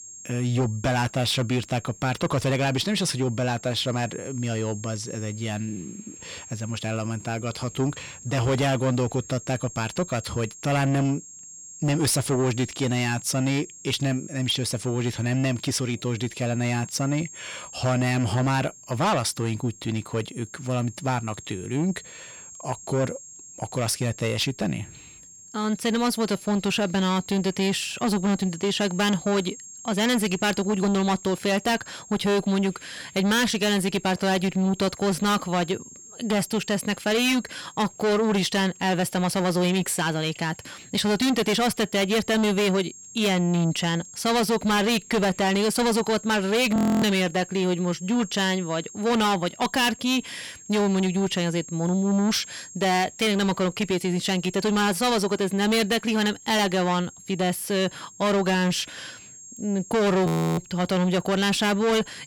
jobb belátásra bírták a pártokat, vagy legalábbis nem is az, hogy jobb belátásra, mert mi a jobb, az, ez egy ilyen, ezzel most ellamentálgathatunk, de hogy elgondolkodtatták a pártokat, hogy talán nem, nem összefogósdít kéne játszani, és nem, nem is összefogósdít, hanem nem kiszorítósdít kellene játszani, hanem ha már a választóink úgy tűnik, hogy ők valamit várnak tőlünk, akkor, akkor azt kéne teljesíteni? Szerintem az volt a fontos ebben a tüntetés, azokban a tüntetésekben, hogy az ellenzéki pártok úgy gondolom attól féltek, hogyha ők mondjuk egy másik ellenzéki párttal együtt mutatkoznak, vagy gesztust tesznek feléjük, akkor úristen elvesztem a szavazóim x százalékát. És az a tüntetés azt tette egyértelművé, hogy ilyen nincsen. szavazók már rég követelni, a szavazókat már rég nem érdekli, hogy most gyurcsány, vagy vona, vagy akárki. Jó, mondjuk gyurcsány azért monumumus, de tényleg nem akarok kipécézni senkit. Tehát, hogy már a szavazókat ez nem érdekli, hanem elege van a Fidesz arrogáns korrupt hatalom gyakorlásából,